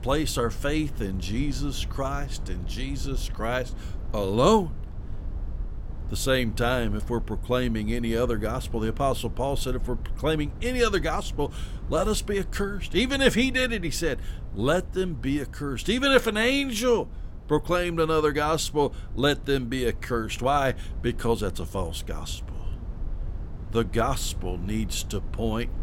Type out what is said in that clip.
place our faith in Jesus Christ and Jesus Christ alone. The same time, if we're proclaiming any other gospel, the apostle Paul said, "If we're proclaiming any other gospel, let us be accursed." Even if he did it, he said, "Let them be accursed." Even if an angel proclaimed another gospel, let them be accursed. Why? Because that's a false gospel. The gospel needs to point